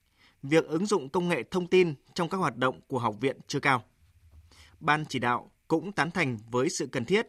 Việc ứng dụng công nghệ thông tin trong các hoạt động của học viện chưa cao. Ban chỉ đạo cũng tán thành với sự cần thiết